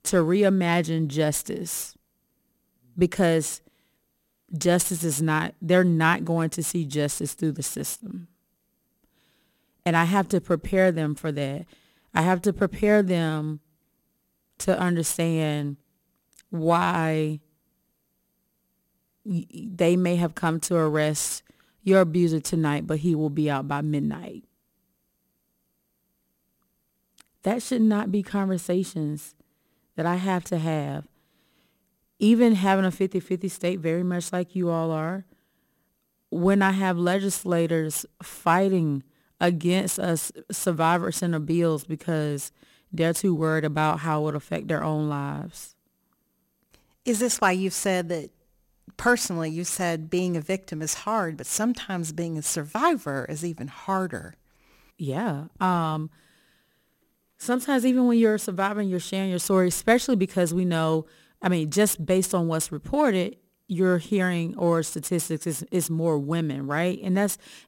to reimagine justice because justice is not, they're not going to see justice through the system. And I have to prepare them for that. I have to prepare them to understand why they may have come to arrest your abuser tonight, but he will be out by midnight. That should not be conversations that I have to have. Even having a 50-50 state very much like you all are, when I have legislators fighting against us survivor center bills because they're too worried about how it would affect their own lives. Is this why you've said that personally you said being a victim is hard but sometimes being a survivor is even harder? Yeah. Um sometimes even when you're surviving you're sharing your story especially because we know, I mean just based on what's reported your hearing or statistics is, is more women, right? And that's,